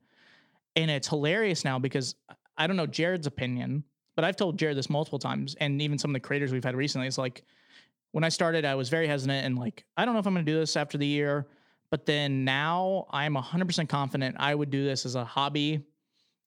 And it's hilarious now because I don't know Jared's opinion. But I've told Jared this multiple times and even some of the creators we've had recently. It's like when I started, I was very hesitant and like, I don't know if I'm gonna do this after the year. But then now I'm hundred percent confident I would do this as a hobby,